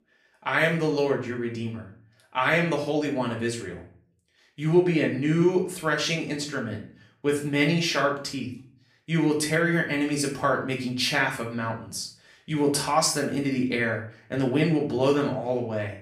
I am the Lord, your Redeemer. I am the Holy One of Israel. You will be a new threshing instrument with many sharp teeth. You will tear your enemies apart, making chaff of mountains. You will toss them into the air, and the wind will blow them all away.